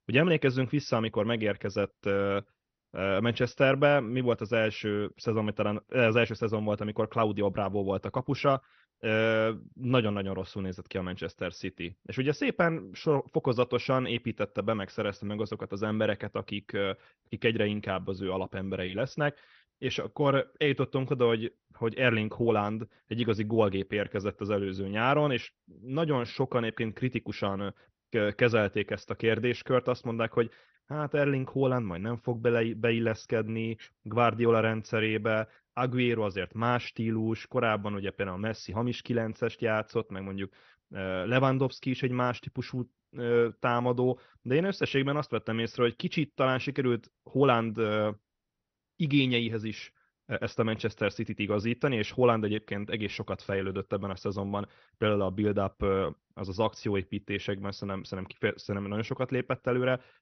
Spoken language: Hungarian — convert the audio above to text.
Ugye emlékezzünk vissza, amikor megérkezett. Ö, Manchesterbe. Mi volt az első szezon, amit talán az első szezon volt, amikor Claudio Bravo volt a kapusa. Nagyon-nagyon rosszul nézett ki a Manchester City. És ugye szépen fokozatosan építette be, meg meg azokat az embereket, akik, akik, egyre inkább az ő alapemberei lesznek. És akkor eljutottunk oda, hogy, hogy Erling Holland egy igazi gólgép érkezett az előző nyáron, és nagyon sokan egyébként kritikusan kezelték ezt a kérdéskört, azt mondták, hogy Hát Erling Holland majd nem fog beilleszkedni Guardiola rendszerébe, Agüero azért más stílus. Korábban ugye például a Messi Hamis 9-est játszott, meg mondjuk Lewandowski is egy más típusú támadó. De én összességében azt vettem észre, hogy kicsit talán sikerült Holland igényeihez is ezt a Manchester City-t igazítani, és Holland egyébként egész sokat fejlődött ebben a szezonban, például a build-up, az az akcióépítésekben szerintem, szerintem, szerintem, nagyon sokat lépett előre,